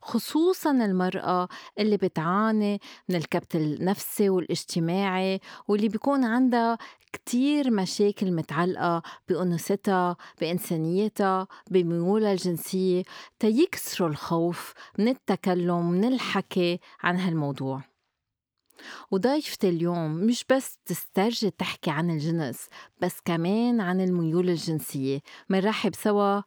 خصوصا المراه اللي بتعاني من الكبت النفسي والاجتماعي واللي بيكون عندها كثير مشاكل متعلقه بانوثتها بانسانيتها بميولها الجنسيه تيكسروا الخوف من التكلم من الحكي عن هالموضوع وضيفتي اليوم مش بس تسترجي تحكي عن الجنس بس كمان عن الميول الجنسية منرحب سوا